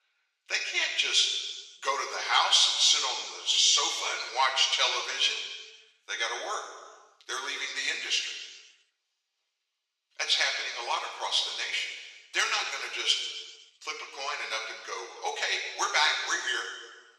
they can't just go to the house and sit on the sofa and watch television. They got to work. They're leaving the industry that's happening a lot across the nation. they're not going to just flip a coin and up and go, okay, we're back, we're here.